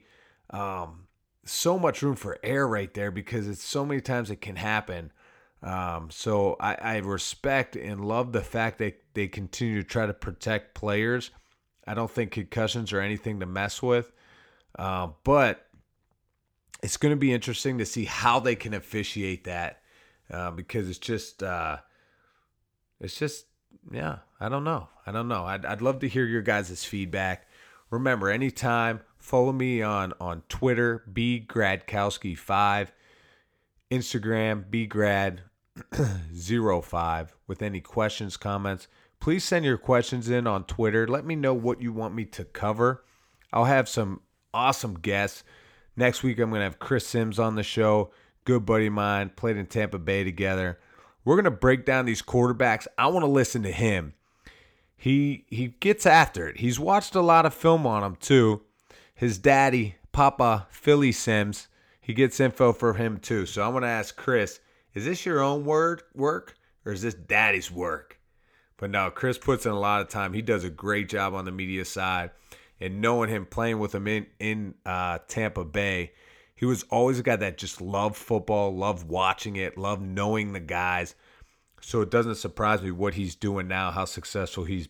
Um, so much room for air right there because it's so many times it can happen. Um, so I, I respect and love the fact that they continue to try to protect players. I don't think concussions are anything to mess with, uh, but it's going to be interesting to see how they can officiate that uh, because it's just, uh, it's just, yeah, I don't know. I don't know. I'd, I'd love to hear your guys' feedback. Remember, anytime, follow me on on Twitter, BGradkowski5, Instagram BGrad05, with any questions, comments. Please send your questions in on Twitter. Let me know what you want me to cover. I'll have some awesome guests. Next week I'm gonna have Chris Sims on the show. Good buddy of mine. Played in Tampa Bay together. We're gonna break down these quarterbacks. I want to listen to him. He He gets after it. He's watched a lot of film on him too. His daddy, Papa Philly Sims, he gets info for him too. So I'm gonna ask Chris, is this your own word, work? or is this daddy's work? But now, Chris puts in a lot of time. He does a great job on the media side and knowing him playing with him in in uh, Tampa Bay. He was always a guy that just loved football, loved watching it, loved knowing the guys. So, it doesn't surprise me what he's doing now, how successful he's